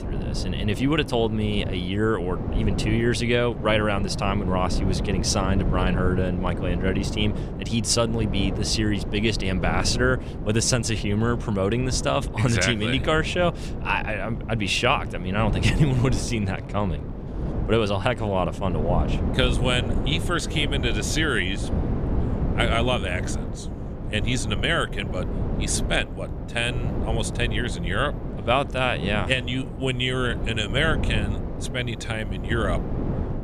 this and, and if you would have told me a year or even two years ago right around this time when rossi was getting signed to brian herda and michael andretti's team that he'd suddenly be the series' biggest ambassador with a sense of humor promoting the stuff on exactly. the team indycar show I, I, i'd be shocked i mean i don't think anyone would have seen that coming but it was a heck of a lot of fun to watch because when he first came into the series i, I love accents and he's an american but he spent what 10 almost 10 years in europe about that yeah and you when you're an american spending time in europe